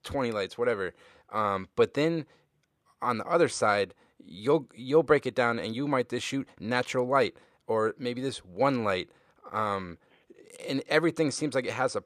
20 lights whatever um, but then on the other side you'll you'll break it down and you might just shoot natural light or maybe this one light um, and everything seems like it has a